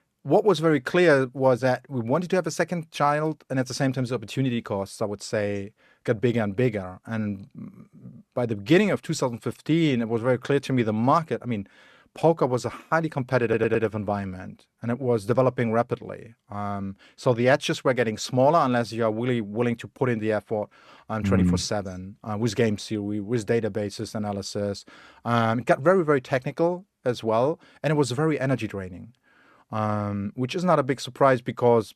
what was very clear was that we wanted to have a second child, and at the same time, the opportunity costs, I would say, got bigger and bigger. And by the beginning of 2015, it was very clear to me the market. I mean, poker was a highly competitive environment, and it was developing rapidly. Um, so the edges were getting smaller unless you are really willing to put in the effort 24 um, 7 mm-hmm. uh, with game series, with databases, analysis. Um, it got very, very technical as well, and it was very energy draining. Um, which is not a big surprise because